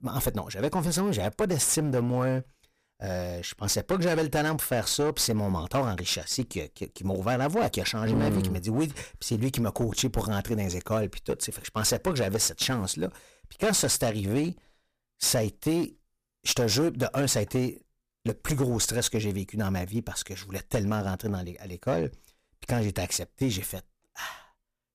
en fait, non, j'avais confiance en moi, j'avais pas d'estime de moi. Euh, je pensais pas que j'avais le talent pour faire ça. Puis c'est mon mentor, Henri Chassé, qui, qui, qui m'a ouvert la voie, qui a changé mmh. ma vie, qui m'a dit oui. Puis c'est lui qui m'a coaché pour rentrer dans les écoles. Puis tout, Je pensais pas que j'avais cette chance-là. Puis, quand ça s'est arrivé, ça a été, je te jure, de un, ça a été le plus gros stress que j'ai vécu dans ma vie parce que je voulais tellement rentrer dans l'é- à l'école. Puis, quand j'ai été accepté, j'ai fait, ah,